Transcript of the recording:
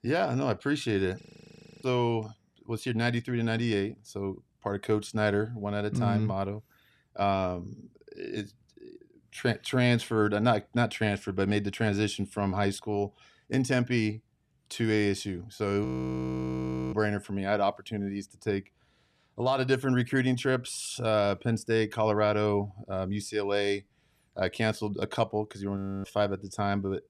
Yeah, I know. I appreciate it. So, what's well, your 93 to 98? So, part of Coach Snyder, one at a mm-hmm. time motto. Um, it's, Tra- transferred uh, not not transferred but made the transition from high school in tempe to asu so it no-brainer for me i had opportunities to take a lot of different recruiting trips uh, penn state colorado um, ucla I canceled a couple because you're only allowed five at the time but